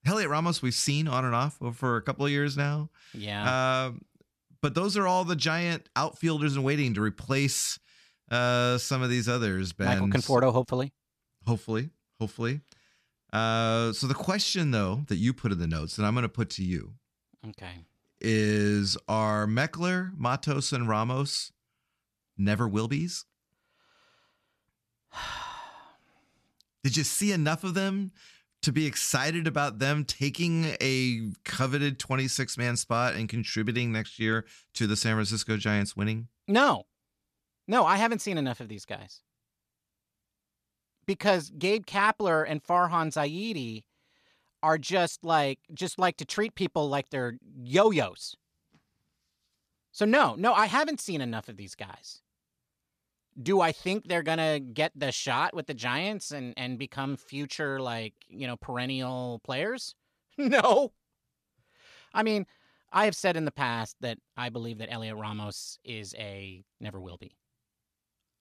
Elliot Ramos, we've seen on and off for a couple of years now. Yeah. Uh, but those are all the giant outfielders and waiting to replace uh, some of these others. Ben's. Michael Conforto, hopefully. Hopefully. Hopefully. Uh, so the question, though, that you put in the notes that I'm going to put to you. Okay is our meckler matos and ramos never will be did you see enough of them to be excited about them taking a coveted 26-man spot and contributing next year to the san francisco giants winning no no i haven't seen enough of these guys because gabe kapler and farhan zaidi are just like just like to treat people like they're yo-yos. So no, no, I haven't seen enough of these guys. Do I think they're gonna get the shot with the Giants and and become future like, you know, perennial players? no. I mean, I have said in the past that I believe that Elliot Ramos is a never will be.